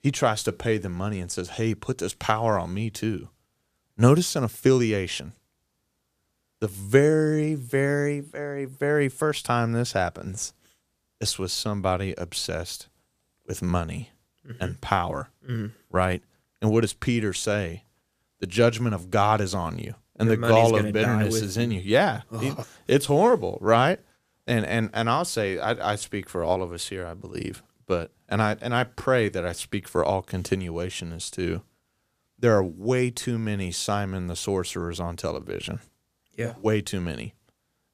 he tries to pay them money and says, Hey, put this power on me too. Notice an affiliation. The very, very, very, very first time this happens, this was somebody obsessed with money mm-hmm. and power, mm-hmm. right? And what does Peter say? The judgment of God is on you, and Your the gall of bitterness is in you. Yeah, oh. it's horrible, right? And and and I'll say I, I speak for all of us here, I believe, but and I and I pray that I speak for all continuationists too. There are way too many Simon the sorcerers on television. Yeah. Way too many.